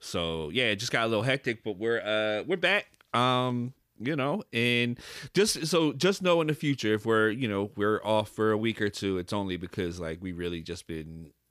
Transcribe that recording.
so, yeah, it just got a little hectic, but we're, uh, we're back, um... You know, and just so just know in the future, if we're you know we're off for a week or two, it's only because like we really just been